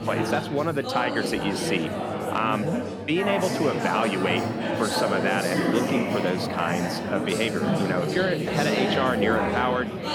That's one of the tigers that you see. Um, mm-hmm. being able to evaluate for some of that and looking for those kinds of behavior. You know, if you're a head of HR and you're empowered,